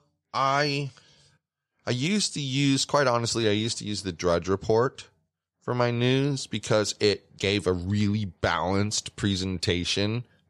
I I used to use quite honestly I used to use the Drudge report for my news because it gave a really balanced presentation